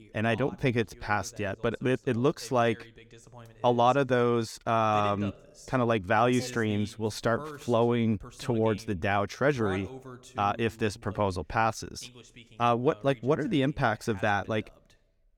and I don't think it's passed yet. But it, it looks like a lot of those um, kind of like value streams will start flowing towards the Dow Treasury uh, if this proposal passes. Uh, what like what are the impacts of that? Like,